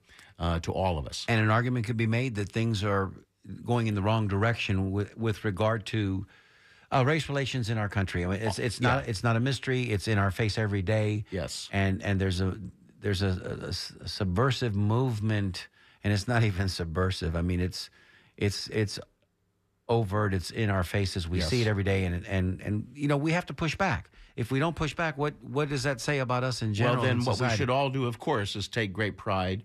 uh, to all of us. And an argument could be made that things are going in the wrong direction with, with regard to uh, race relations in our country. I mean, it's, it's not yeah. it's not a mystery. It's in our face every day. Yes, and and there's a there's a, a, a subversive movement. And it's not even subversive. I mean, it's it's it's overt. It's in our faces. We yes. see it every day. And, and, and you know, we have to push back. If we don't push back, what, what does that say about us in general? Well, then in what we should all do, of course, is take great pride